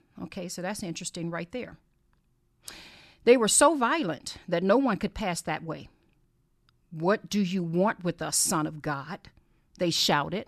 Okay, so that's interesting right there. They were so violent that no one could pass that way. What do you want with us, son of God? They shouted.